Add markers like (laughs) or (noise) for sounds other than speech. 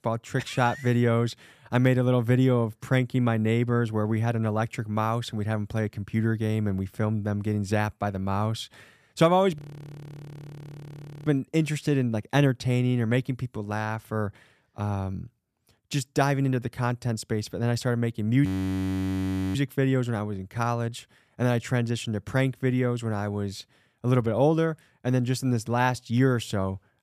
trick shot (laughs) videos. I made a little video of pranking my neighbors, where we had an electric mouse and we'd have them play a computer game, and we filmed them getting zapped by the mouse. So I've always been interested in like entertaining or making people laugh or, um, just diving into the content space. But then I started making music videos when I was in college, and then I transitioned to prank videos when I was a little bit older. And then just in this last year or so,